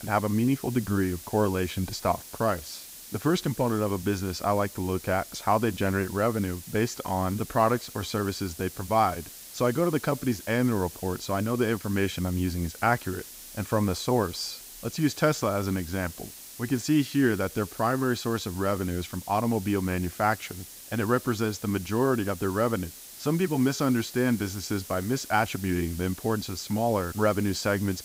and have a meaningful degree of correlation to stock price. The first component of a business I like to look at is how they generate revenue based on the products or services they provide. So I go to the company's annual report so I know the information I'm using is accurate, and from the source, Let's use Tesla as an example. We can see here that their primary source of revenue is from automobile manufacturing, and it represents the majority of their revenue. Some people misunderstand businesses by misattributing the importance of smaller revenue segments